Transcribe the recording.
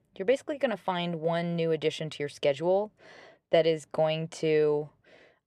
You're basically gonna find one new addition to your schedule that is going to,